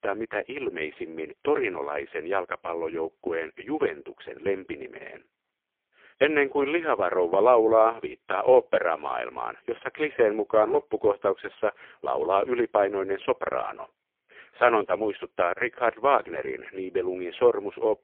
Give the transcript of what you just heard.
mitä ilmeisimmin torinolaisen jalkapallojoukkueen juventuksen lempinimeen. Ennen kuin lihava rouva laulaa, viittaa oopperamaailmaan, jossa kliseen mukaan loppukohtauksessa laulaa ylipainoinen sopraano. Sanonta muistuttaa Richard Wagnerin Nibelungin